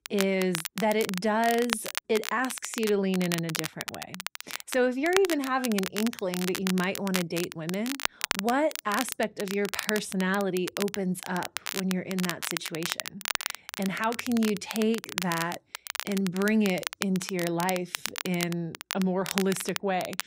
is that it does it asks you to lean in in a different way so, if you're even having an inkling that you might want to date women, what aspect of your personality opens up when you're in that situation? And how can you take that and bring it into your life in a more holistic way?